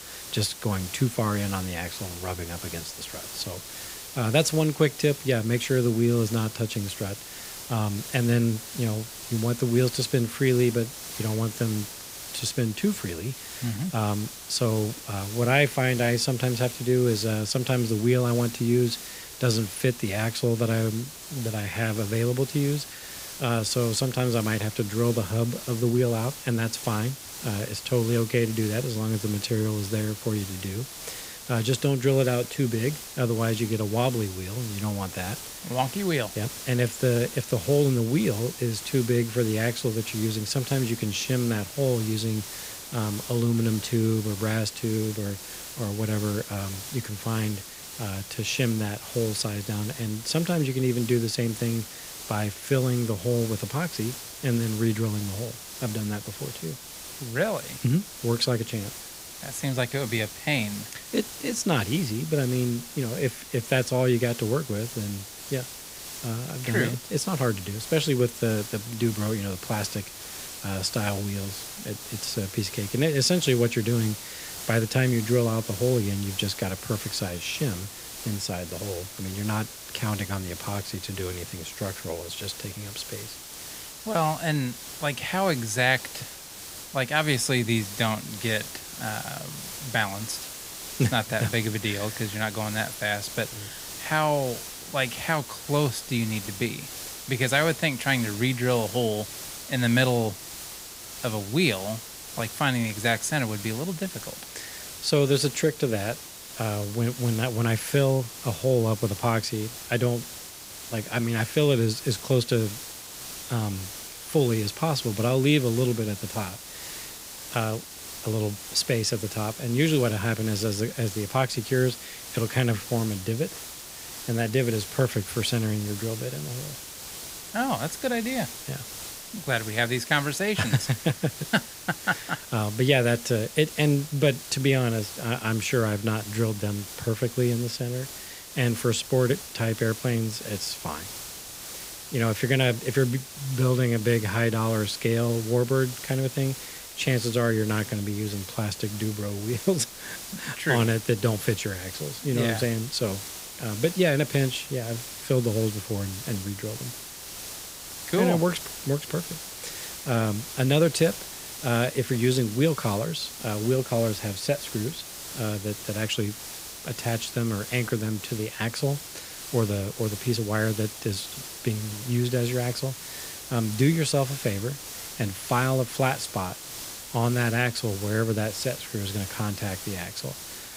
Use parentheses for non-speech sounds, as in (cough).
just going too far in on the axle and rubbing up against the strut. So uh, that's one quick tip. Yeah, make sure the wheel is not touching the strut. Um, and then you know you want the wheels to spin freely, but you don't want them to spin too freely. Mm-hmm. Um, so uh, what I find I sometimes have to do is uh, sometimes the wheel I want to use doesn't fit the axle that I that I have available to use. Uh, so sometimes I might have to drill the hub of the wheel out, and that's fine. Uh, it's totally okay to do that as long as the material is there for you to do. Uh, just don't drill it out too big, otherwise you get a wobbly wheel, and you don't want that. A wonky wheel. Yep. Yeah. And if the if the hole in the wheel is too big for the axle that you're using, sometimes you can shim that hole using. Um, aluminum tube or brass tube or or whatever um, you can find uh, to shim that hole size down. And sometimes you can even do the same thing by filling the hole with epoxy and then re-drilling the hole. I've done that before too. Really mm-hmm. works like a champ. That seems like it would be a pain. It it's not easy, but I mean, you know, if if that's all you got to work with, then yeah, uh, I've done True. It. It's not hard to do, especially with the the Dubro, you know, the plastic. Uh, style wheels, it, it's a piece of cake. And it, essentially, what you're doing, by the time you drill out the hole again, you've just got a perfect size shim inside the hole. I mean, you're not counting on the epoxy to do anything structural; it's just taking up space. Well, and like, how exact? Like, obviously, these don't get uh, balanced. It's not that (laughs) yeah. big of a deal because you're not going that fast. But mm-hmm. how, like, how close do you need to be? Because I would think trying to re a hole in the middle. Of a wheel, like finding the exact center would be a little difficult. So there's a trick to that. Uh, when when, that, when I fill a hole up with epoxy, I don't like, I mean, I fill it as, as close to um, fully as possible, but I'll leave a little bit at the top, uh, a little space at the top. And usually what will happen is as the, as the epoxy cures, it'll kind of form a divot. And that divot is perfect for centering your drill bit in the hole. Oh, that's a good idea. Yeah. I'm glad we have these conversations. (laughs) (laughs) uh, but yeah, that uh, it and but to be honest, I, I'm sure I've not drilled them perfectly in the center. And for sport type airplanes, it's fine. You know, if you're gonna if you're building a big high dollar scale warbird kind of a thing, chances are you're not gonna be using plastic Dubro wheels (laughs) on it that don't fit your axles. You know yeah. what I'm saying? So, uh, but yeah, in a pinch, yeah, I've filled the holes before and, and redrilled them. Cool. And it works works perfect. Um, another tip: uh, if you're using wheel collars, uh, wheel collars have set screws uh, that that actually attach them or anchor them to the axle or the or the piece of wire that is being used as your axle. Um, do yourself a favor and file a flat spot on that axle wherever that set screw is going to contact the axle.